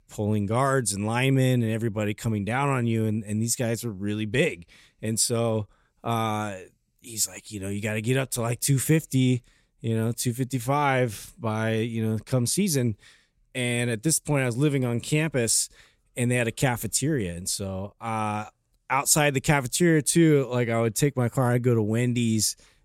pulling guards and linemen and everybody coming down on you. And, and these guys are really big. And so uh, he's like, you know, you got to get up to like 250, you know, 255 by, you know, come season. And at this point, I was living on campus and they had a cafeteria. And so, uh, Outside the cafeteria too, like I would take my car, I'd go to Wendy's